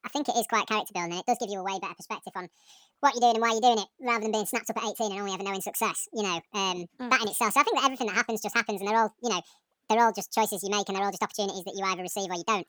I think it is quite character building and it does give you a way better perspective on what you're doing and why you're doing it rather than being snapped up at 18 and only ever knowing success you know um mm. that in itself so i think that everything that happens just happens and they're all you know they're all just choices you make and they're all just opportunities that you either receive or you don't